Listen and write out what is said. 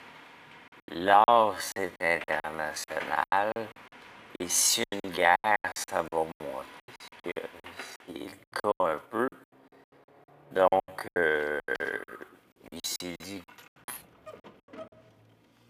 l'or c'est international, et si une guerre, ça va monter, ce qui est le cas un peu. Donc, euh, il s'est dit...